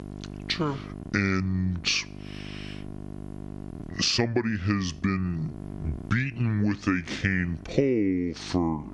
True. And somebody has been beaten with a cane pole for